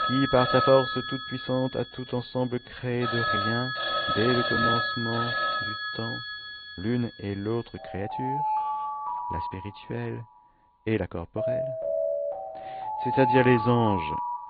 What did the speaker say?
qui, par sa force toute-puissante, a tout ensemble créé de rien dès le commencement du temps l'une et l'autre créature la spirituelle et la corporelle c'est-à-dire les anges